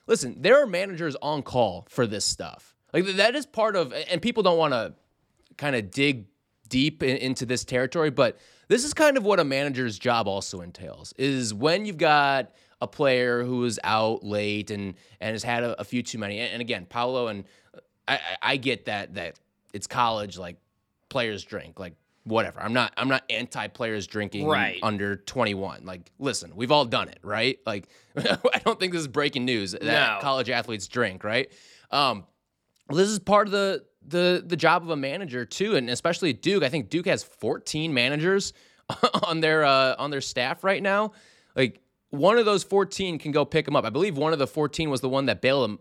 listen there are managers on call for this stuff like that is part of and people don't want to kind of dig deep in, into this territory but this is kind of what a manager's job also entails is when you've got a player who is out late and and has had a, a few too many and again Paolo and i i get that that it's college like players drink like Whatever, I'm not. I'm not anti players drinking right. under 21. Like, listen, we've all done it, right? Like, I don't think this is breaking news that no. college athletes drink, right? Um, well, this is part of the the the job of a manager too, and especially Duke. I think Duke has 14 managers on their uh on their staff right now. Like, one of those 14 can go pick them up. I believe one of the 14 was the one that bailed them